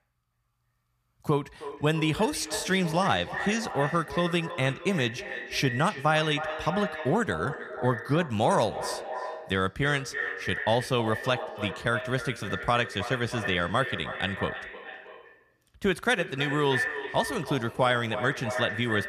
Quote, when the host streams live, his or her clothing and image should not violate public order or good morals. Their appearance should also reflect the characteristics of the products or services they are marketing, unquote. To its credit, the new rules also include requiring that merchants let viewers